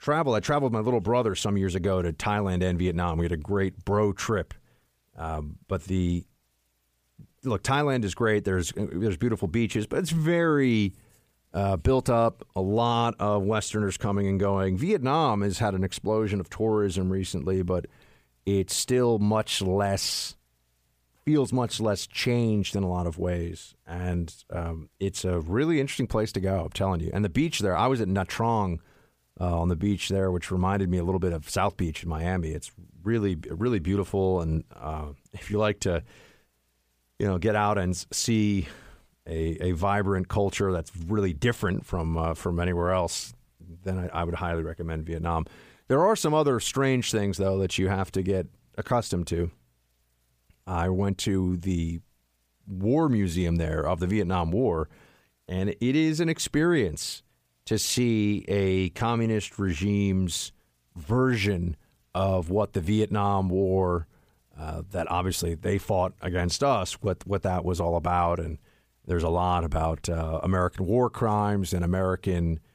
traveled, I traveled with my little brother some years ago to Thailand and Vietnam. We had a great bro trip. Um, but the look, Thailand is great. There's there's beautiful beaches, but it's very uh, built up. A lot of Westerners coming and going. Vietnam has had an explosion of tourism recently, but it's still much less, feels much less changed in a lot of ways, and um, it's a really interesting place to go. I'm telling you, and the beach there. I was at Nha Trang uh, on the beach there, which reminded me a little bit of South Beach in Miami. It's really, really beautiful, and uh, if you like to, you know, get out and see a, a vibrant culture that's really different from uh, from anywhere else, then I, I would highly recommend Vietnam there are some other strange things, though, that you have to get accustomed to. i went to the war museum there of the vietnam war, and it is an experience to see a communist regime's version of what the vietnam war, uh, that obviously they fought against us, what, what that was all about. and there's a lot about uh, american war crimes and american.